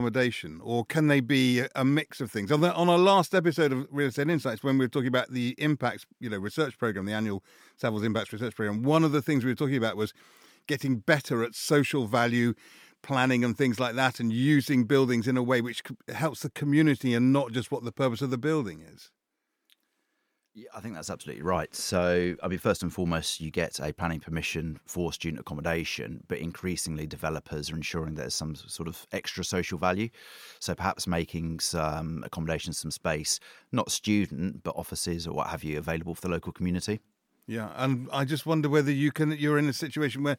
or can they be a mix of things? On our last episode of Real Estate Insights, when we were talking about the impacts, you know, research program, the annual Savills Impact Research Program, one of the things we were talking about was getting better at social value planning and things like that, and using buildings in a way which helps the community and not just what the purpose of the building is. Yeah I think that's absolutely right. So I mean first and foremost you get a planning permission for student accommodation but increasingly developers are ensuring there's some sort of extra social value so perhaps making some accommodation some space not student but offices or what have you available for the local community. Yeah and I just wonder whether you can you're in a situation where